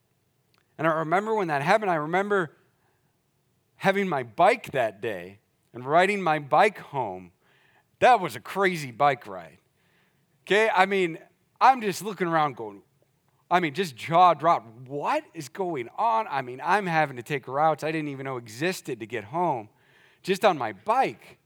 And I remember when that happened, I remember having my bike that day and riding my bike home. That was a crazy bike ride. Okay, I mean, I'm just looking around going, I mean, just jaw dropped, what is going on? I mean, I'm having to take routes I didn't even know existed to get home. Just on my bike.